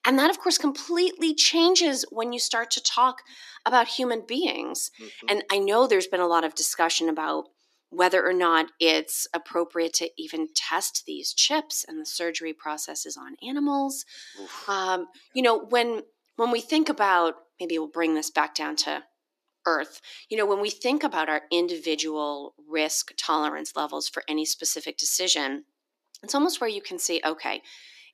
and that of course completely changes when you start to talk about human beings mm-hmm. and i know there's been a lot of discussion about whether or not it's appropriate to even test these chips and the surgery processes on animals um, you know when when we think about maybe we'll bring this back down to earth you know when we think about our individual risk tolerance levels for any specific decision it's almost where you can say okay